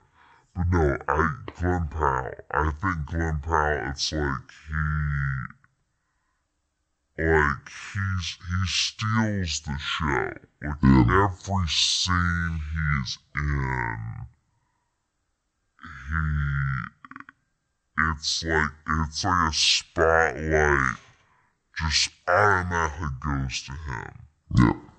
But no, I Glenn Powell. I think Glenn Powell. It's like he, like he's he steals the show. Like in. every scene he is in, he. It's like it's like a spotlight just automatically goes to him. Yep.